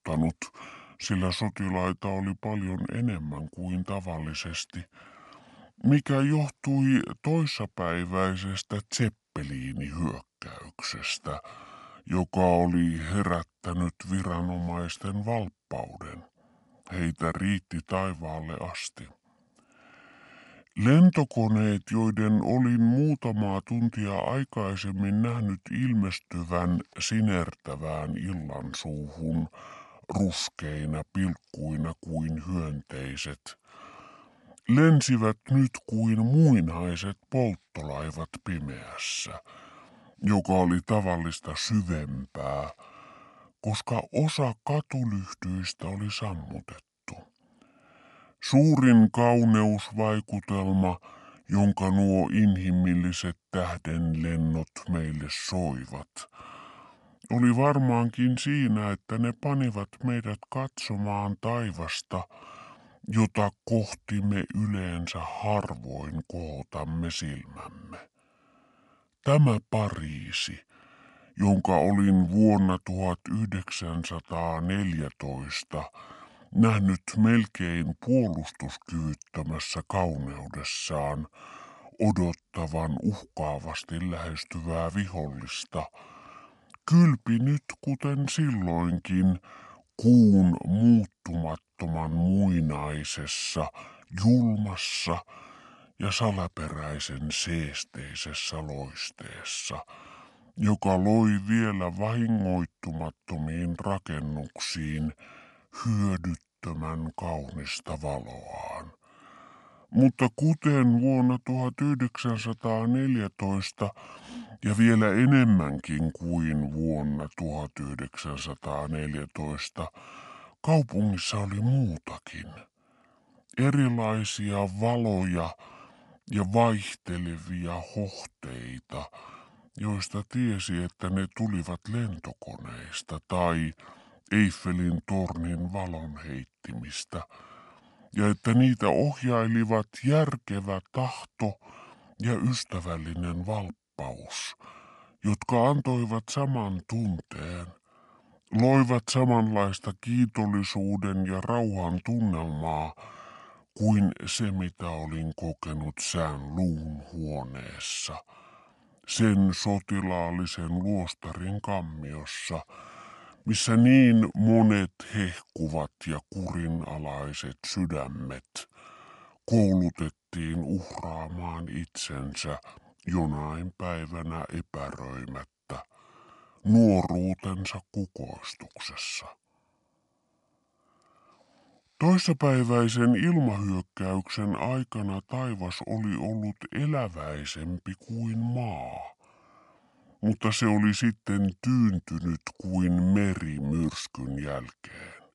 sillä sotilaita oli paljon enemmän kuin tavallisesti. Mikä johtui toissapäiväisestä hyökkäyksestä, joka oli herättänyt viranomaisten valppauden. Heitä riitti taivaalle asti. Lentokoneet, joiden olin muutamaa tuntia aikaisemmin nähnyt ilmestyvän sinertävään illan suuhun ruskeina pilkkuina kuin hyönteiset, lensivät nyt kuin muinaiset polttolaivat pimeässä, joka oli tavallista syvempää, koska osa katulyhtyistä oli sammutettu. Suurin kauneusvaikutelma, jonka nuo inhimilliset tähdenlennot meille soivat, oli varmaankin siinä, että ne panivat meidät katsomaan taivasta jota kohti me yleensä harvoin kohotamme silmämme. Tämä Pariisi, jonka olin vuonna 1914 nähnyt melkein puolustuskyvyttömässä kauneudessaan odottavan uhkaavasti lähestyvää vihollista, kylpi nyt, kuten silloinkin, kuun muuttumattoman muinaisessa, julmassa ja salaperäisen seesteisessä loisteessa joka loi vielä vahingoittumattomiin rakennuksiin hyödyttömän kaunista valoaan. Mutta kuten vuonna 1914 ja vielä enemmänkin kuin vuonna 1914, kaupungissa oli muutakin. Erilaisia valoja ja vaihtelevia hohteita, joista tiesi, että ne tulivat lentokoneista tai Eiffelin tornin valonheittimistä. Ja että niitä ohjailivat järkevä tahto ja ystävällinen valppaus, jotka antoivat saman tunteen loivat samanlaista kiitollisuuden ja rauhan tunnelmaa kuin se mitä olin kokenut sään luun huoneessa sen sotilaallisen luostarin kammiossa missä niin monet hehkuvat ja kurinalaiset sydämet koulutettiin uhraamaan itsensä jonain päivänä epäröimättä nuoruutensa kukoistuksessa toisapäiväisen ilmahyökkäyksen aikana taivas oli ollut eläväisempi kuin maa mutta se oli sitten tyyntynyt kuin meri myrskyn jälkeen.